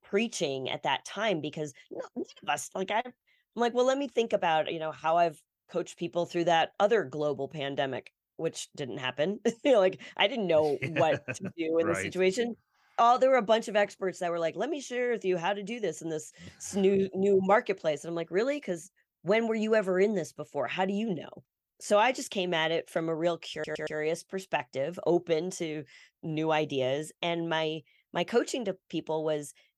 preaching at that time because none of us like I, i'm like well let me think about you know how i've coached people through that other global pandemic which didn't happen. like I didn't know yeah, what to do in right. the situation. Oh, there were a bunch of experts that were like, "Let me share with you how to do this in this new new marketplace." And I'm like, "Really? Because when were you ever in this before? How do you know?" So I just came at it from a real curious perspective, open to new ideas. And my my coaching to people was